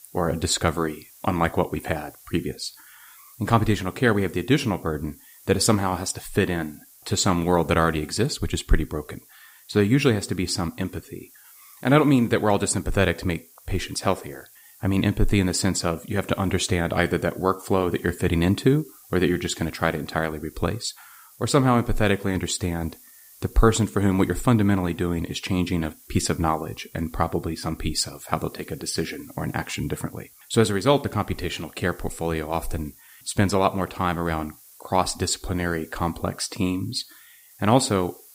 or a discovery, unlike what we've had previous. in computational care, we have the additional burden that it somehow has to fit in to some world that already exists, which is pretty broken. so there usually has to be some empathy. and i don't mean that we're all just sympathetic to make. Patients healthier. I mean, empathy in the sense of you have to understand either that workflow that you're fitting into or that you're just going to try to entirely replace or somehow empathetically understand the person for whom what you're fundamentally doing is changing a piece of knowledge and probably some piece of how they'll take a decision or an action differently. So as a result, the computational care portfolio often spends a lot more time around cross disciplinary complex teams. And also,